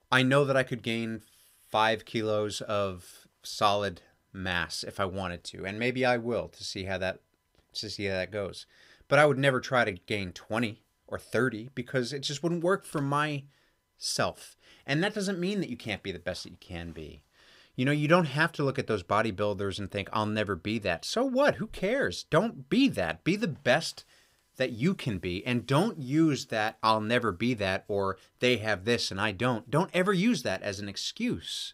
I know that I could gain 5 kilos of solid mass if I wanted to, and maybe I will to see how that to see how that goes. But I would never try to gain 20 or 30 because it just wouldn't work for my self. And that doesn't mean that you can't be the best that you can be. You know, you don't have to look at those bodybuilders and think I'll never be that. So what? Who cares? Don't be that. Be the best that you can be and don't use that i'll never be that or they have this and i don't don't ever use that as an excuse